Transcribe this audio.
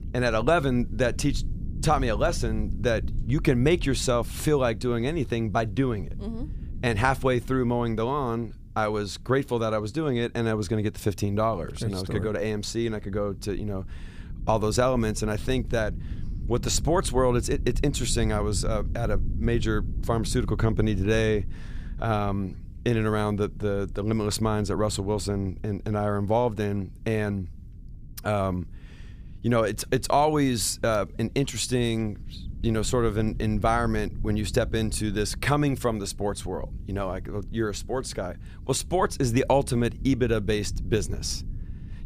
And at eleven, that teach taught me a lesson that you can make yourself feel like doing anything by doing it. Mm-hmm. And halfway through mowing the lawn, I was grateful that I was doing it, and I was going to get the fifteen dollars, and I story. could go to AMC, and I could go to you know all those elements. And I think that with the sports world—it's—it's it, it's interesting. I was uh, at a major pharmaceutical company today. Um, in and around the, the the limitless minds that Russell Wilson and, and I are involved in, and um, you know it's it's always uh, an interesting you know sort of an environment when you step into this coming from the sports world. You know, like you're a sports guy. Well, sports is the ultimate EBITDA based business.